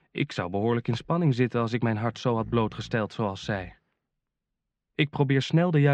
ik zou behoorlijk in spanning zitten als ik mijn hart zo had blootgesteld zoals zij. Ik probeer snel de